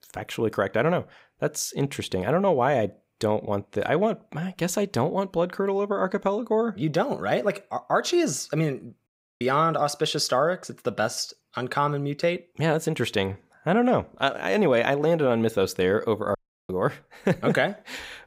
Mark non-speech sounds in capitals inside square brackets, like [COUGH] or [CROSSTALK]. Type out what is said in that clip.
factually correct i don't know that's interesting i don't know why i don't want the i want i guess i don't want blood curdle over archipelago you don't right like Ar- archie is i mean beyond auspicious starix it's the best uncommon mutate yeah that's interesting I don't know. I, anyway, I landed on Mythos there over Archipelagor. [LAUGHS] okay.